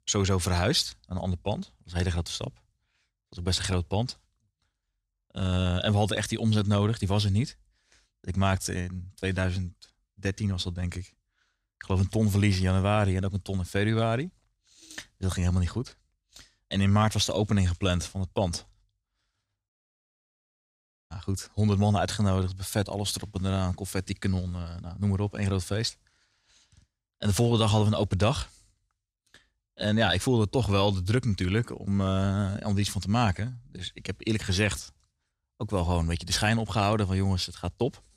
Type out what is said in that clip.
sowieso verhuisd aan een ander pand. Dat was een hele grote stap. Dat was ook best een groot pand. Uh, en we hadden echt die omzet nodig, die was er niet. Ik maakte in 2013 was dat denk ik. Ik geloof een ton verlies in januari en ook een ton in februari. Dus dat ging helemaal niet goed. En in maart was de opening gepland van het pand. ja, goed. Honderd mannen uitgenodigd, buffet, alles erop en eraan. Confetti, kanon, uh, noem maar op. een groot feest. En de volgende dag hadden we een open dag. En ja, ik voelde toch wel de druk natuurlijk om uh, er iets van te maken. Dus ik heb eerlijk gezegd ook wel gewoon een beetje de schijn opgehouden. Van jongens, het gaat top.